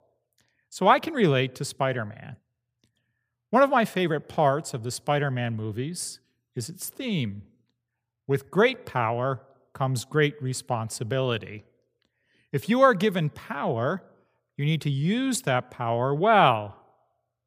So, I can relate to Spider Man. One of my favorite parts of the Spider Man movies is its theme. With great power comes great responsibility. If you are given power, you need to use that power well.